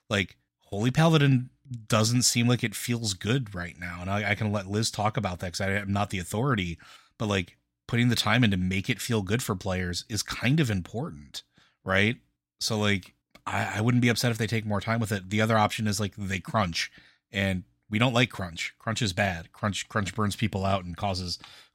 like, Holy Paladin doesn't seem like it feels good right now. And I, I can let Liz talk about that because I am not the authority, but like putting the time in to make it feel good for players is kind of important, right? So, like, I, I wouldn't be upset if they take more time with it. The other option is like they crunch and we don't like crunch. Crunch is bad. Crunch crunch burns people out and causes